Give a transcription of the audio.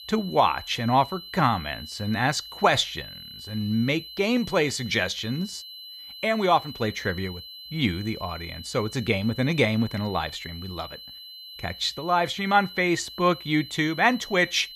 to watch and offer comments and ask questions and make gameplay suggestions. And we often play trivia with you, the audience. So it's a game within a game within a live stream. We love it. Catch the live stream on Facebook, YouTube, and Twitch